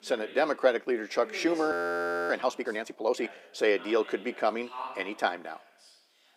Senate Democratic leader Chuck Schumer and House Speaker Nancy Pelosi say a deal could be coming any time now.